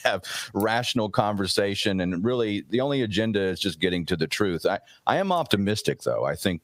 have rational conversation, and really, the only agenda is just getting to the truth. I, I am optimistic, though. I think